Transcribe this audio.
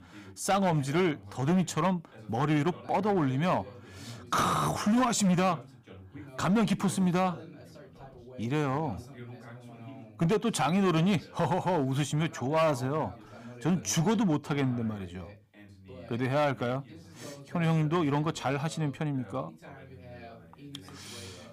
쌍 엄지를 더듬이처럼 머리 위로 뻗어 올리며 크 훌륭하십니다. 감명 깊었습니다. 이래요. 근데 또 장인어른이 허허허 웃으시며 좋아하세요. 저는 죽어도 못 하겠는데 말이죠. 그래도 해야 할까요? 현우 형님도 이런 거잘 하시는 편입니까?